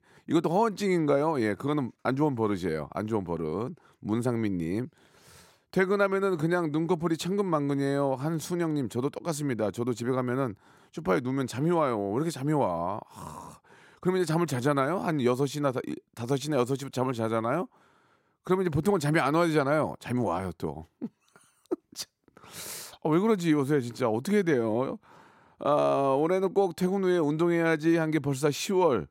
이것도 허언증인가요? 예, 그거는 안 좋은 버릇이에요. 안 좋은 버릇. 문상민님 퇴근하면은 그냥 눈꺼풀이 천근만근이에요한 순영님, 저도 똑같습니다. 저도 집에 가면은 소파에 누면 잠이 와요. 왜 이렇게 잠이 와? 하... 그러면 이제 잠을 자잖아요. 한여 시나 다 시나 여섯 시 잠을 자잖아요. 그러면 이제 보통은 잠이 안 와야 되잖아요. 잠이 와요, 또. 아, 왜 그러지, 요새 진짜. 어떻게 돼요? 아, 올해는 꼭 퇴근 후에 운동해야지 한게 벌써 10월